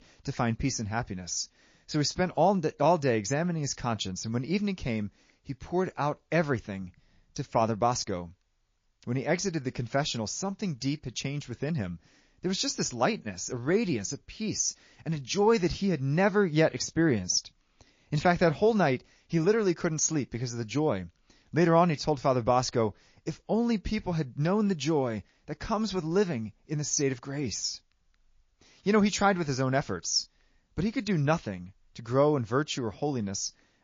to find peace and happiness. So he spent all day examining his conscience, and when evening came, he poured out everything to Father Bosco. When he exited the confessional, something deep had changed within him. There was just this lightness, a radiance, a peace, and a joy that he had never yet experienced. In fact, that whole night, he literally couldn't sleep because of the joy. Later on, he told Father Bosco, if only people had known the joy that comes with living in the state of grace. You know, he tried with his own efforts, but he could do nothing. To grow in virtue or holiness,